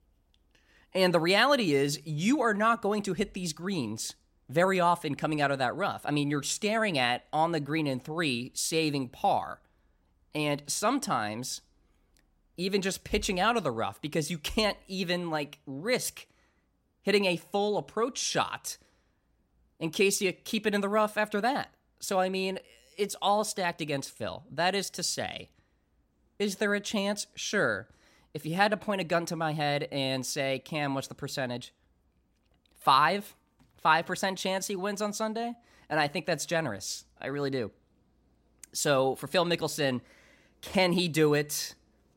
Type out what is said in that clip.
And the reality is, you are not going to hit these greens very often coming out of that rough. I mean, you're staring at on the green and three, saving par. And sometimes, even just pitching out of the rough because you can't even like risk hitting a full approach shot. In case you keep it in the rough after that. So, I mean, it's all stacked against Phil. That is to say, is there a chance? Sure. If you had to point a gun to my head and say, Cam, what's the percentage? Five? Five percent chance he wins on Sunday? And I think that's generous. I really do. So, for Phil Mickelson, can he do it?